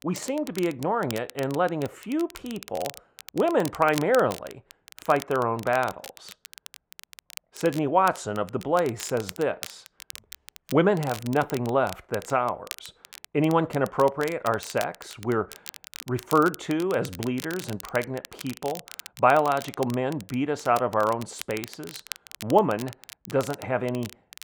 We seem to be ignoring it and letting a few people, women primarily, fight their own battles. Sydney Watson of The Blaze says this Women have nothing left that's ours. Anyone can appropriate our sex. We're referred to as bleeders and pregnant people. Biological men beat us out of our own spaces. Woman doesn't have any